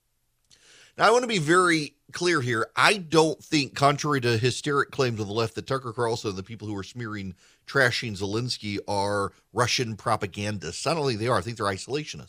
Now, I want to be very clear here. I don't think, contrary to hysteric claims of the left, that Tucker Carlson and the people who are smearing, trashing Zelensky are Russian propagandists. Not only they are, I think they're